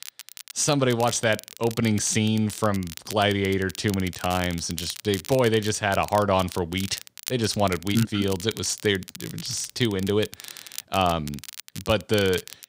Somebody watched that opening scene from Gladiator too many times and just they boy they just had a hard on for wheat. They just wanted wheat fields. It was they were just too into it. Um, but the